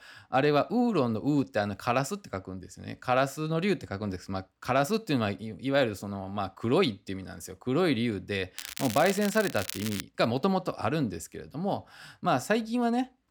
あれはウーロンの「ウー」ってあのカラスって書くんですよねカラスの「竜」って書くんですまあ、カラスっていうのはいわゆるその、まあ、黒いっていう意味なんですよ黒い竜でもう焙煎されたって意味がもともとあるんですけれども、まあ、最近はね